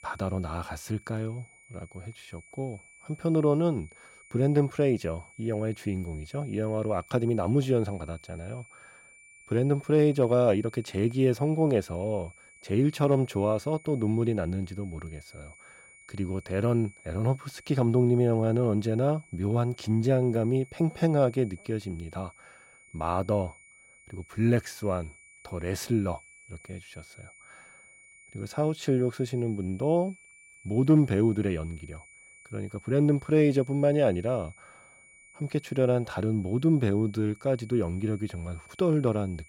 바다로 나아갔을까요? 라고 해주셨고, 한편으로는 브랜든 프레이저, 이 영화의 주인공이죠. 이 영화로 아카데미 나무주연상 받았잖아요. 브랜든 프레이저가 이렇게 재기에 성공해서 제일처럼 좋아서 또 눈물이 났는지도 모르겠어요. 그리고 데런, 에런호프스키 감독님의 영화는 언제나 묘한 긴장감이 팽팽하게 느껴집니다. 마더, 그리고 블랙스완, 더 레슬러. 이렇게 해주셨어요. 그리고 4576 쓰시는 분도 모든 배우들의 연기력. 그러니까 브랜든 프레이저뿐만이 아니라 함께 출연한 다른 모든 배우들까지도 연기력이 정말 후덜덜한